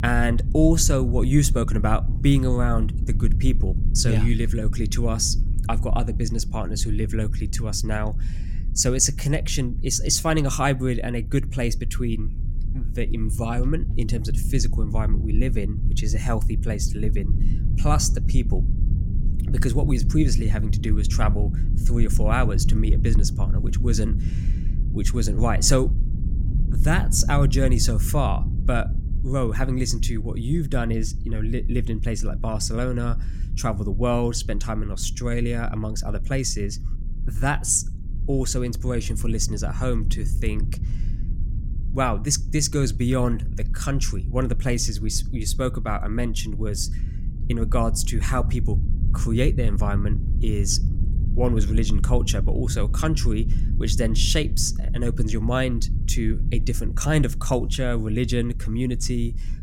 and also what you've spoken about being around the good people so yeah. you live locally to us i've got other business partners who live locally to us now so it's a connection it's it's finding a hybrid and a good place between the environment in terms of the physical environment we live in which is a healthy place to live in plus the people because what we were previously having to do was travel 3 or 4 hours to meet a business partner which wasn't which wasn't right so that's our journey so far but Ro, having listened to what you've done is you know li- lived in places like barcelona traveled the world spent time in australia amongst other places that's also inspiration for listeners at home to think wow this, this goes beyond the country one of the places we, we spoke about and mentioned was in regards to how people create their environment is one was religion culture but also a country which then shapes and opens your mind to a different kind of culture religion community